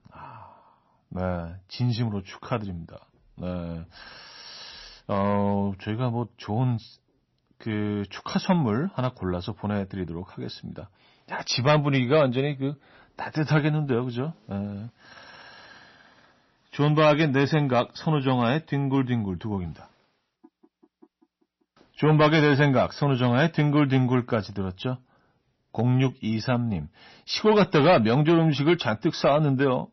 아, 네 진심으로 축하드립니다. 네어 저희가 뭐 좋은 그 축하 선물 하나 골라서 보내드리도록 하겠습니다. 야 집안 분위기가 완전히 그 따뜻하겠는데요, 그죠? 네. 존박의 내생각, 선우정아의 뒹굴뒹굴 두 곡입니다. 존박의 내생각, 선우정아의 뒹굴뒹굴까지 들었죠. 0623님. 시골 갔다가 명절 음식을 잔뜩 사왔는데요.